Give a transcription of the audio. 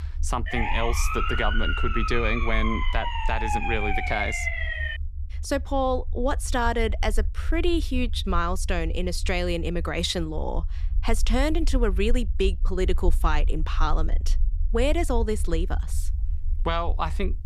something else that the government could be doing when that, that isn't really the case. So, Paul, what started as a pretty huge milestone in Australian immigration law has turned into a really big political fight in parliament. Where does all this leave us? Well, I think